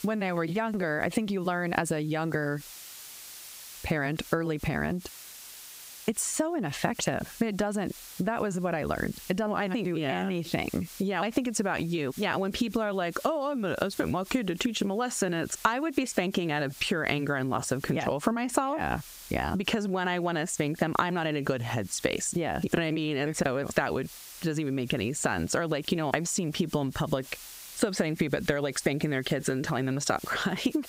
when they were younger. I think you learn as a younger parent, early parent, it's so ineffective. I mean, it doesn't. That was what I learned. It doesn't. Well, I think do yeah. anything. Yeah. I think it's about you. Yeah. When people are like, oh, I'm a I spank my kid to teach them a lesson, it's I would be spanking out of pure anger and loss of control yeah. for myself. Yeah. Yeah. Because when I want to spank them, I'm not in a good headspace. Yeah. You know what I mean? And exactly. so if that would doesn't even make any sense. Or like, you know, I've seen people in public subsetting feet, but they're like spanking their kids and telling them to stop crying.